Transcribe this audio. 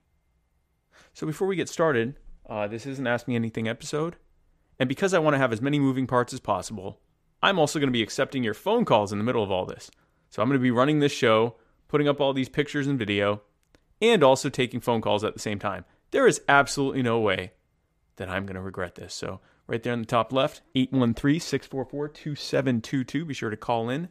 So before we get started, uh, this isn't Ask Me Anything episode, and because I want to have as many moving parts as possible, I'm also going to be accepting your phone calls in the middle of all this. So I'm going to be running this show. Putting up all these pictures and video and also taking phone calls at the same time. There is absolutely no way that I'm going to regret this. So, right there on the top left, 813 644 2722. Be sure to call in